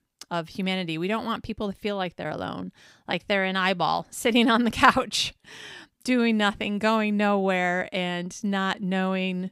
of humanity, we don't want people to feel like they're alone, like they're an eyeball sitting on the couch, doing nothing, going nowhere, and not knowing